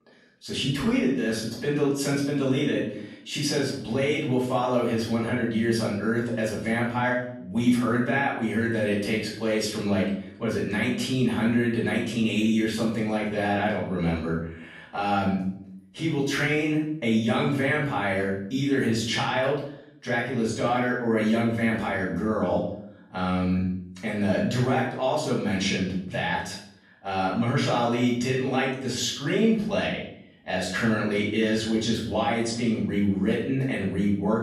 So she tweeted this. It's been del- since been deleted. She says Blade will follow his 100 years on Earth as a vampire. We've heard that. We heard that it takes place from like was it 1900 to 1980 or something like that. I don't remember. Um, he will train a young vampire, either his child, Dracula's daughter, or a young vampire girl. Um, and the direct also mentioned that uh, Mahershala Ali didn't like the screenplay as currently is which is why it's being rewritten and